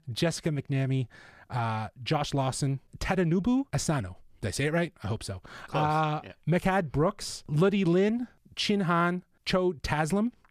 Jessica McNamie, uh, Josh Lawson, Tadanobu Asano. Did I say it right? I hope so. Uh, yeah. McAd Brooks, Luddy Lin, Chin Han, Cho Taslim,